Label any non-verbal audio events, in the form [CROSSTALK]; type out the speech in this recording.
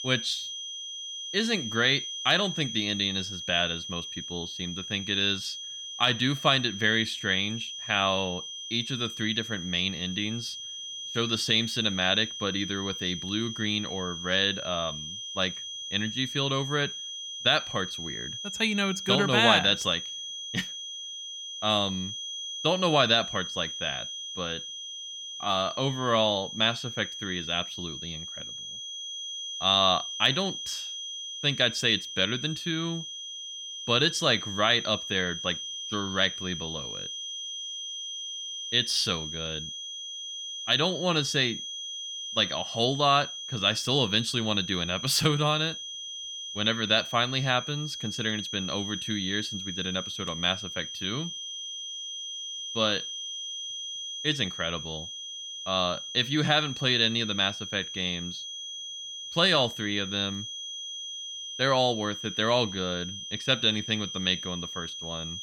which isn't great. I don't think the ending is as bad as most people seem to think it is. I do find it very strange how each of the three different main endings show the same cinematic, but either with a blue, green, or red um like energy field over it. That part's weird. That's how you know it's good don't or bad. I don't know why that's like. [LAUGHS] um, don't know why that part's like that. But uh, overall, Mass Effect 3 is absolutely incredible. Uh, I don't think I'd say it's better than 2, but it's like right up there, like directly below it. It's so good. I don't want to say like a whole lot because I still eventually want to do an episode on it. Whenever that finally happens, considering it's been over two years since we did an episode on Mass Effect 2, but it's incredible. Uh, if you haven't played any of the Mass Effect games, play all three of them. They're all worth it. They're all good, except anything with the Mako in the first one.